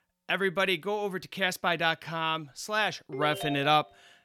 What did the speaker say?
Everybody go over to castby.com/slash refin it up.